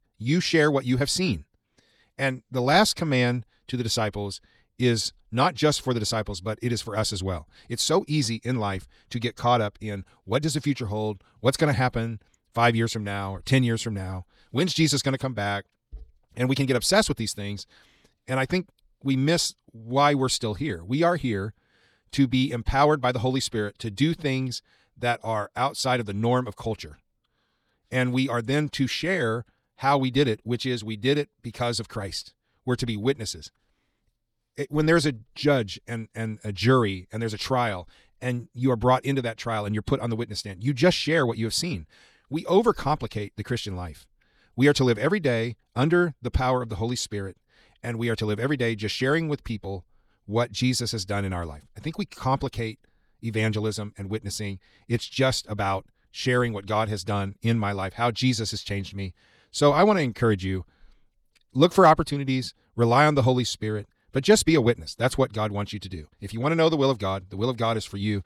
You share what you have seen. And the last command to the disciples is not just for the disciples but it is for us as well. It's so easy in life to get caught up in what does the future hold? What's going to happen 5 years from now or 10 years from now? When's Jesus going to come back? And we can get obsessed with these things. And I think we miss why we're still here. We are here to be empowered by the Holy Spirit to do things that are outside of the norm of culture. And we are then to share how we did it, which is we did it because of Christ. We're to be witnesses. It, when there's a judge and, and a jury and there's a trial and you are brought into that trial and you're put on the witness stand, you just share what you have seen. We overcomplicate the Christian life. We are to live every day under the power of the Holy Spirit, and we are to live every day just sharing with people what Jesus has done in our life. I think we complicate evangelism and witnessing. It's just about sharing what God has done in my life, how Jesus has changed me. So I want to encourage you look for opportunities, rely on the Holy Spirit. But just be a witness. That's what God wants you to do. If you want to know the will of God, the will of God is for you